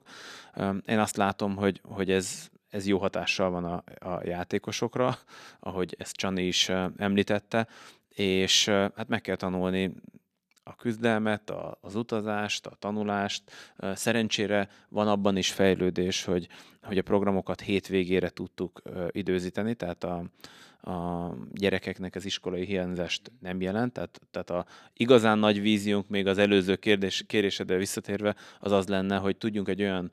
Én azt látom, hogy hogy ez ez jó hatással van a, a játékosokra, ahogy ezt Csani is említette, és hát meg kell tanulni a küzdelmet, a, az utazást, a tanulást. Szerencsére van abban is fejlődés, hogy hogy a programokat hétvégére tudtuk időzíteni, tehát a, a gyerekeknek az iskolai hiányzást nem jelent. Tehát, tehát a igazán nagy víziunk, még az előző kérésedre visszatérve, az az lenne, hogy tudjunk egy olyan,